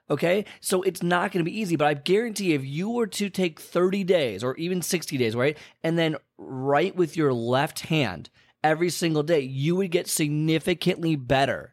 Okay, so it's not gonna be easy. But I guarantee if you were to take 30 days or even 60 days, right, and then write with your left hand every single day, you would get significantly better.